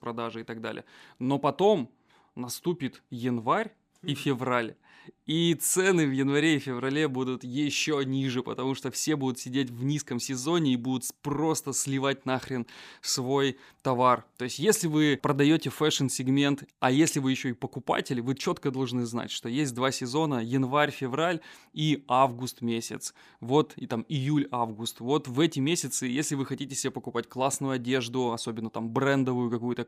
и так далее. Но потом наступит январь mm-hmm. и февраль, и цены в январе и феврале будут еще ниже, потому что все будут сидеть в низком сезоне и будут просто сливать нахрен свой товар. То есть, если вы продаете фэшн-сегмент, а если вы еще и покупатель, вы четко должны знать, что есть два сезона, январь, февраль и август месяц. Вот, и там июль, август. Вот в эти месяцы, если вы хотите себе покупать классную одежду, особенно там брендовую какую-то,